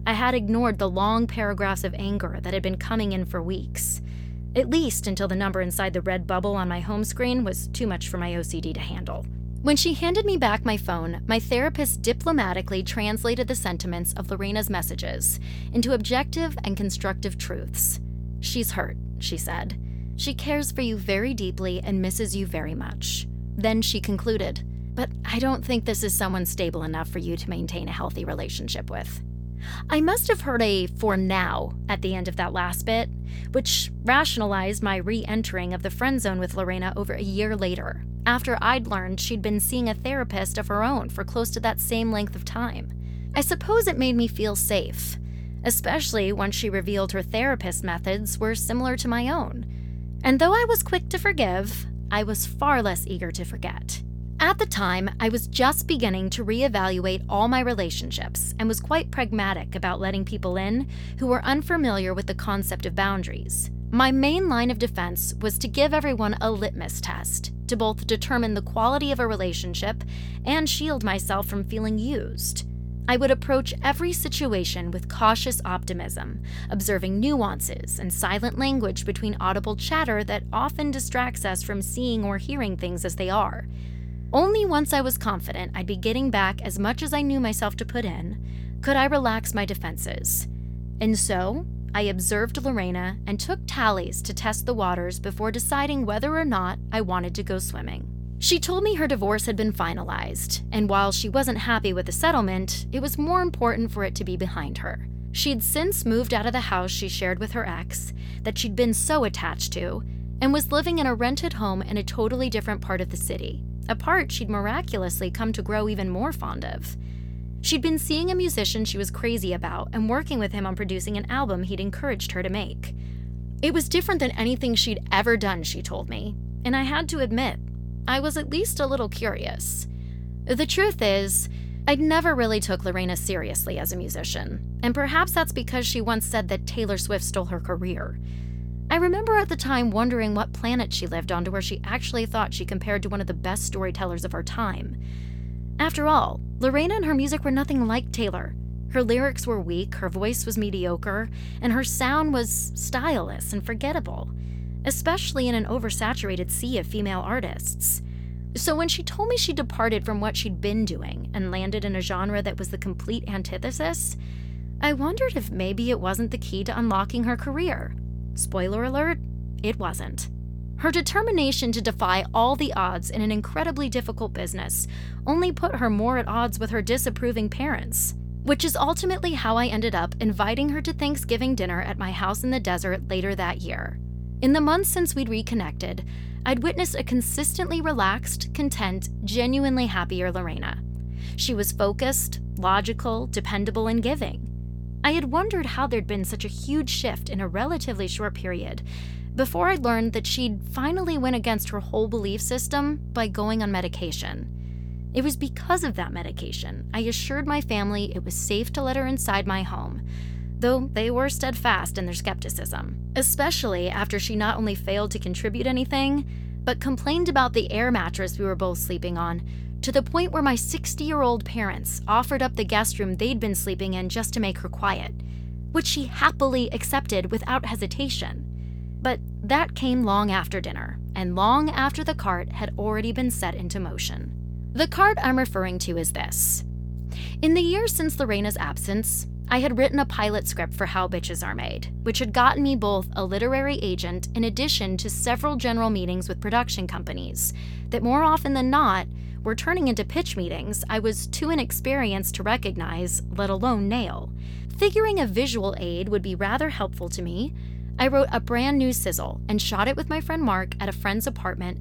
I had ignored the long paragraphs of anger that had been coming in for weeks, at least until the number inside the red bubble on my home screen was too much for my OCD to handle. When she handed me back my phone, my therapist diplomatically translated the sentiments of Lorena's messages into objective and constructive truths. She's hurt, she said. She cares for you very deeply and misses you very much. Then she concluded, but I don't think this is someone stable enough for you to maintain a healthy relationship with. I must have heard a for now at the end of that last bit, which rationalized my re entering of the friend zone with Lorena over a year later, after I'd learned she'd been seeing a therapist of her own for close to that same length of time. I suppose it made me feel safe, especially once she revealed her therapist methods were similar to my own. And though I was quick to forgive, I was far less eager to forget. At the time, I was just beginning to reevaluate all my relationships and was quite pragmatic about letting people in who were unfamiliar with the concept of boundaries. My main line of defense was to give everyone a litmus test to both determine the quality of a relationship and shield myself from feeling used. I would approach every situation with cautious optimism, observing nuances and silent language between audible chatter that often distracts us from seeing or hearing things as they are. Only once I was confident I'd be getting back as much as I knew myself to put in could I relax my defenses. And so I observed Lorena and took tallies to test the waters before deciding whether or not I wanted to go swimming. She told me her divorce had been finalized, and while she wasn't happy with the settlement, it was more important for it to be behind her. She'd since moved out of the house she shared with her ex, that she'd been so attached to, and was living in a rented home in a totally different part of the city, a part she'd miraculously come to grow even more fond of. She'd been seeing a musician she was crazy about and working with him on producing an album he'd encouraged her to make. It was different than anything she'd ever done, she told me, and I had to admit, I was at least a little curious. The truth is, I'd never really took Lorena seriously as a musician, and perhaps that's because she once said that Taylor Swift stole her career. I remember at the time wondering what planet she lived on to where she actually thought she compared to one of the best storytellers of her time. After all, Lorena and her music were nothing like Taylor. Her lyrics were weak, her voice was mediocre, and her sound was styleless and forgettable. Especially in an oversaturated sea of female artists. So when she told me she departed from what she'd been doing and landed in a genre that was the complete antithesis, I wondered if maybe it wasn't the key to unlocking her career. Spoiler alert, it wasn't. Her determination to defy all the odds in an incredibly difficult business only put her more at odds with her disapproving parents, which is ultimately how I ended up inviting her to Thanksgiving dinner at my house in the desert later that year. In the months since we'd reconnected, I'd witnessed a consistently relaxed, content, genuinely happier Lorena. She was focused, logical, dependable, and giving. I had wondered how there'd been such a huge shift in a relatively short period before I'd learned that she'd finally went against her whole belief system by going on medication. It was because of that medication I assured my family it was safe to let her inside my home. Though they were steadfast in their skepticism, especially after she not only failed to contribute anything, but complained about the air mattress we were both sleeping on, to the point where my 60 year old parents offered up the guest room they'd been sleeping in just to make her quiet, which she happily accepted without hesitation. But that came long after dinner, and long after the cart had already been set into motion. The cart I'm referring to is this In the years since Lorena's absence, I had written a pilot script for How Bitches Are Made, which had gotten me both a literary agent in addition to several general meetings with production companies that, more often than not, were turning into pitch meetings I was too inexperienced to recognize, let alone nail. Figuring a visual aid would be rather helpful to me, I wrote a brand new sizzle and shot it with my friend Mark at a friend's apartment